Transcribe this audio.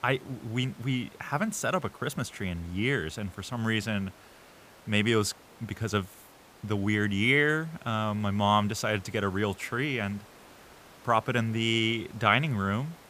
I we we haven't set up a Christmas tree in years, and for some reason, maybe it was because of the weird year, uh, my mom decided to get a real tree and prop it in the dining room.